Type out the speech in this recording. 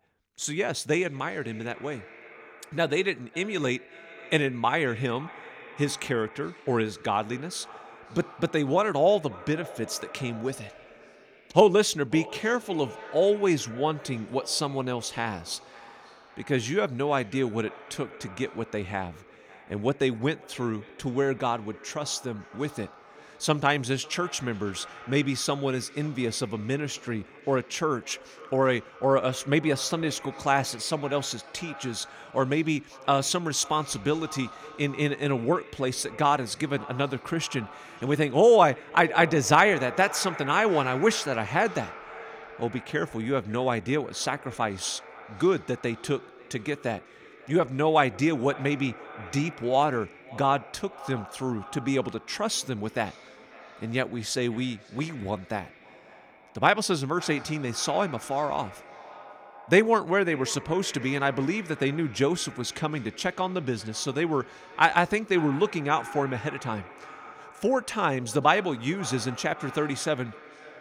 So, yes, they admired him in that way. Now, they didn't emulate and admire him, his character or his godliness, but, but they wanted all the benefits that came with it. Oh, listener, be careful of always wanting what someone else has because you have no idea what it took to get what they have and what they went through to where God would trust them with it. Sometimes, as church members, maybe someone is envious of a ministry or a church or a, or a maybe a Sunday school class that someone else teaches, or maybe uh, some responsibility in, in, in a workplace that God has given another Christian. And we think, oh, I, I, I desire that. That's something I want. I wish that I had that. Oh, be careful. You have no idea what sacrifice good that they took to get that. You have no idea what maybe deep water God took them through to be able to trust them with that. And yet we say we we want that. The Bible says in verse 18, they saw him afar off. They weren't where they were supposed to be. And I believe that they knew Joseph was coming to check on the business. So they were, I, I think they were looking out for him ahead of time. Four times the Bible uses in chapter 37